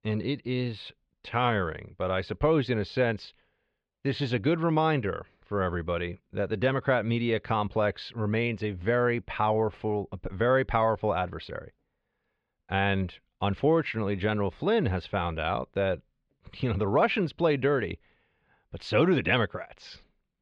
And it is tiring, but I suppose in a sense this is a good reminder for everybody that the Democrat media complex remains a very powerful a very powerful adversary. And unfortunately General Flynn has found out that you know the Russians play dirty, but so do the Democrats.